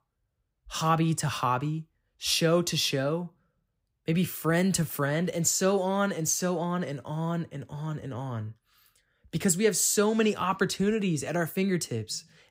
hobby to hobby, show to show, maybe friend to friend, and so on and so on and on and on and on. Because we have so many opportunities at our fingertips,